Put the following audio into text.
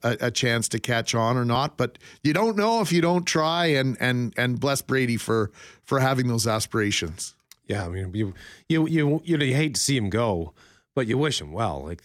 a chance to catch on or not but you don't know if you don't try and and and bless Brady for for having those aspirations. Yeah, I mean you you you you hate to see him go, but you wish him well. Like